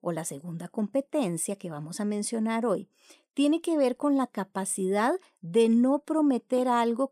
o la segunda competencia que vamos a mencionar hoy tiene que ver con la capacidad de no prometer algo